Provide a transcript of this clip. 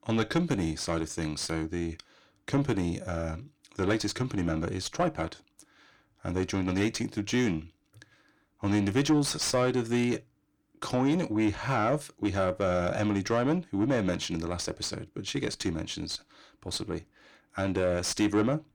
On the company side of things, so the company, uh, the latest company member is Tripad. And they joined on the eighteenth of June. On the individuals' side of the coin, we have we have uh, Emily Dryman, who we may have mentioned in the last episode, but she gets two mentions possibly. And uh, Steve Rimmer,